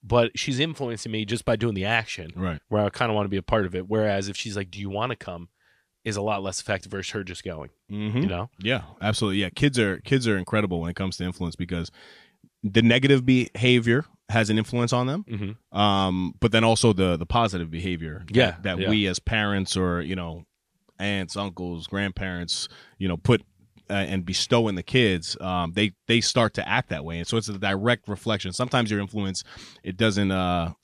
but she's influencing me just by doing the action right where i kind of want to be a part of it whereas if she's like do you want to come is a lot less effective versus her just going mm-hmm. you know yeah absolutely yeah kids are kids are incredible when it comes to influence because the negative behavior has an influence on them mm-hmm. um, but then also the the positive behavior that, yeah. that yeah. we as parents or you know Aunts, uncles, grandparents—you know—put uh, and bestow in the kids. Um, they they start to act that way, and so it's a direct reflection. Sometimes your influence, it doesn't